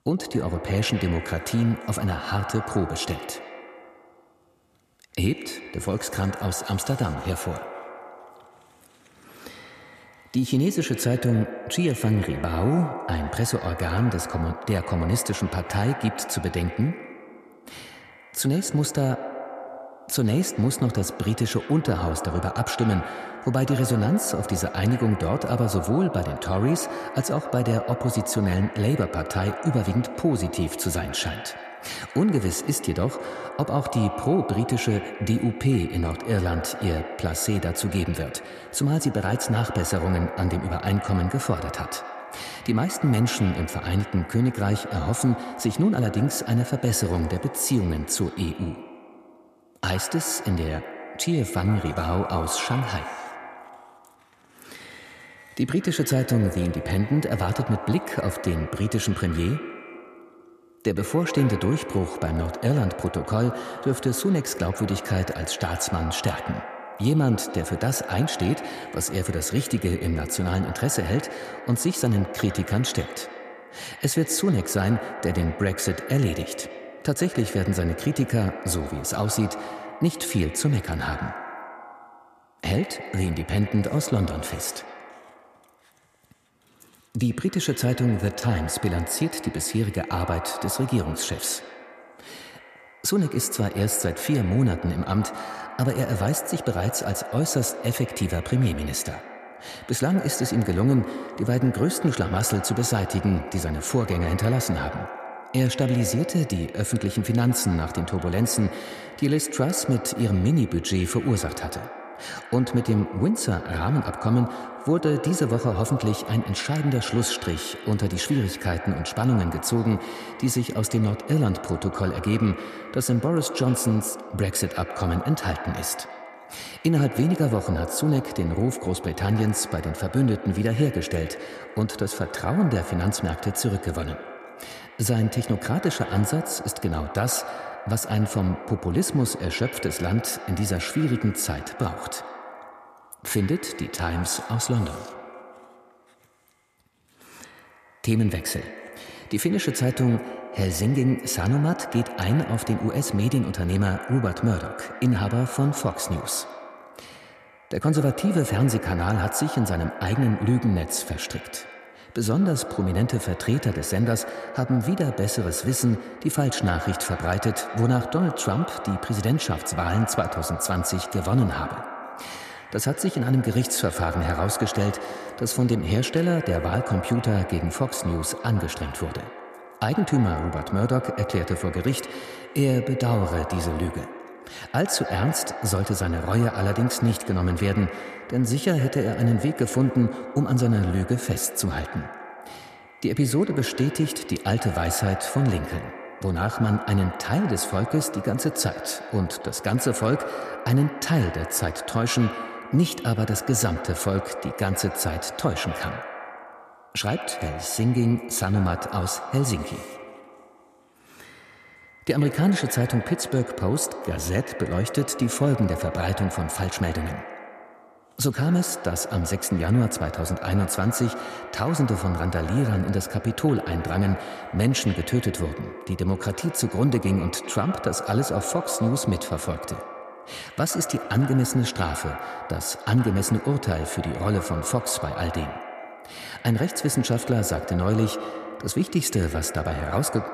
und die europäischen Demokratien auf eine harte Probe stellt. Er hebt der Volkskrant aus Amsterdam hervor. Die chinesische Zeitung Ribau, ein Presseorgan des Kom- der Kommunistischen Partei, gibt zu bedenken. Zunächst muss da. Zunächst muss noch das britische Unterhaus darüber abstimmen, wobei die Resonanz auf diese Einigung dort aber sowohl bei den Tories als auch bei der oppositionellen Labour-Partei überwiegend positiv zu sein scheint. Ungewiss ist jedoch, ob auch die pro-britische DUP in Nordirland ihr Place dazu geben wird, zumal sie bereits Nachbesserungen an dem Übereinkommen gefordert hat. Die meisten Menschen im Vereinigten Königreich erhoffen, sich nun allerdings eine Verbesserung der Beziehungen zur EU heißt es in der Wang Ribao aus Shanghai. Die britische Zeitung The Independent erwartet mit Blick auf den britischen Premier Der bevorstehende Durchbruch beim Nordirland-Protokoll dürfte Suneks Glaubwürdigkeit als Staatsmann stärken. Jemand, der für das einsteht, was er für das Richtige im nationalen Interesse hält und sich seinen Kritikern stellt. Es wird zunächst sein, der den Brexit erledigt. Tatsächlich werden seine Kritiker, so wie es aussieht, nicht viel zu meckern haben. Hält The Independent aus London fest. Die britische Zeitung The Times bilanziert die bisherige Arbeit des Regierungschefs. Sonic ist zwar erst seit vier Monaten im Amt, aber er erweist sich bereits als äußerst effektiver Premierminister. Bislang ist es ihm gelungen, die beiden größten Schlamassel zu beseitigen, die seine Vorgänger hinterlassen haben. Er stabilisierte die öffentlichen Finanzen nach den Turbulenzen, die Liz Truss mit ihrem Minibudget verursacht hatte. Und mit dem Windsor-Rahmenabkommen wurde diese Woche hoffentlich ein entscheidender Schlussstrich unter die Schwierigkeiten und Spannungen gezogen, die sich aus dem Nordirland-Protokoll ergeben, das im Boris Johnsons Brexit-Abkommen enthalten ist. Innerhalb weniger Wochen hat Zuneck den Ruf Großbritanniens bei den Verbündeten wiederhergestellt und das Vertrauen der Finanzmärkte zurückgewonnen. Sein technokratischer Ansatz ist genau das, was ein vom Populismus erschöpftes Land in dieser schwierigen Zeit braucht, findet die Times aus London. Themenwechsel. Die finnische Zeitung Helsingin Sanomat geht ein auf den US-Medienunternehmer Rupert Murdoch, Inhaber von Fox News. Der konservative Fernsehkanal hat sich in seinem eigenen Lügennetz verstrickt. Besonders prominente Vertreter des Senders haben wieder besseres Wissen die Falschnachricht verbreitet, wonach Donald Trump die Präsidentschaftswahlen 2020 gewonnen habe. Das hat sich in einem Gerichtsverfahren herausgestellt, das von dem Hersteller der Wahlcomputer gegen Fox News angestrengt wurde. Eigentümer Robert Murdoch erklärte vor Gericht, er bedauere diese Lüge. Allzu ernst sollte seine Reue allerdings nicht genommen werden, denn sicher hätte er einen Weg gefunden, um an seiner Lüge festzuhalten. Die Episode bestätigt die alte Weisheit von Lincoln, wonach man einen Teil des Volkes die ganze Zeit und das ganze Volk einen Teil der Zeit täuschen, nicht aber das gesamte Volk die ganze Zeit täuschen kann. schreibt Helsinki Sanomat aus Helsinki. Die amerikanische Zeitung Pittsburgh Post Gazette beleuchtet die Folgen der Verbreitung von Falschmeldungen. So kam es, dass am 6. Januar 2021 Tausende von Randalierern in das Kapitol eindrangen, Menschen getötet wurden, die Demokratie zugrunde ging und Trump das alles auf Fox News mitverfolgte. Was ist die angemessene Strafe, das angemessene Urteil für die Rolle von Fox bei all dem? Ein Rechtswissenschaftler sagte neulich, das wichtigste, was dabei herausgekommen